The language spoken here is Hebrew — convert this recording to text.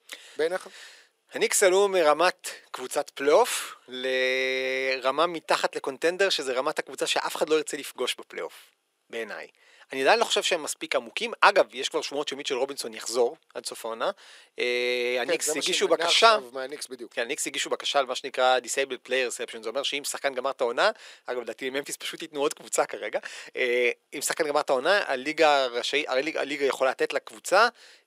בעיניך? הניקס עלו מרמת קבוצת פלייאוף לרמה מתחת לקונטנדר, שזה רמת הקבוצה שאף אחד לא ירצה לפגוש בפלייאוף, בעיניי. אני עדיין לא חושב שהם מספיק עמוקים. אגב, יש כבר שמועות שמיט של רובינסון יחזור עד סוף העונה. הניקס הגישו בקשה... זה מה שהם עכשיו מהניקס, בדיוק. כן, הניקס הגישו בקשה על מה שנקרא disabled Player Sets. זה אומר שאם שחקן גמר את העונה, אגב, לדעתי, ממתי פשוט ייתנו עוד קבוצה כרגע. אם שחקן גמר את העונה, הליגה יכולה ל�